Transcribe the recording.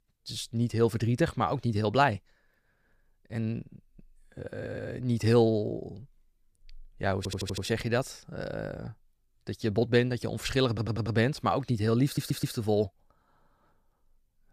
Dus niet heel verdrietig, maar ook niet heel blij. En uh, niet heel. Ja, hoe zeg je dat? Uh, dat je bot bent, dat je onverschillig bent, maar ook niet heel liefdevol?